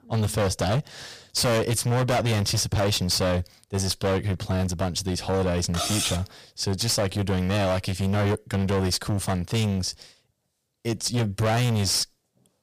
on the first day? So it's more about the anticipation. So there's this bloke who plans a bunch of these holidays in the future. So just like you're doing there, like if you know you're going to do all these cool, fun things, it's your brain is.